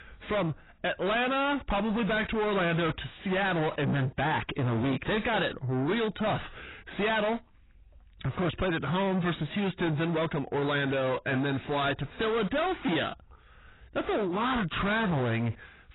from Atlanta probably back to Orlando to Seattle and then back in a week. They've got it real tough. Seattle of course played at home versus Houston, then welcome Orlando and then fly to Philadelphia. That's a lot of traveling